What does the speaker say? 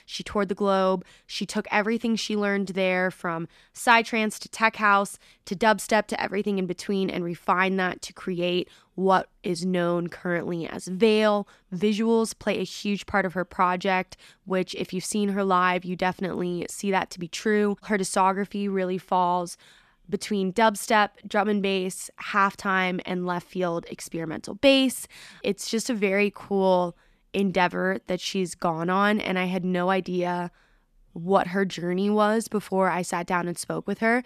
she toured the globe. She took everything she learned there from Psytrance to Tech House to Dubstep to everything in between and refined that to create what is known currently as Veil. Visuals play a huge part of her project. Which if you've seen her live, you definitely see that to be true. Her discography really falls between dubstep, drum and bass, halftime, and left field experimental bass. It's just a very cool endeavor that she's gone on, and I had no idea what her journey was before I sat down and spoke with her.